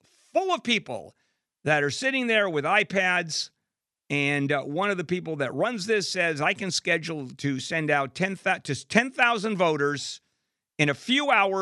full of people that are sitting there with iPads. And uh, one of the people that runs this says, I can schedule to send out 10,000 voters in a few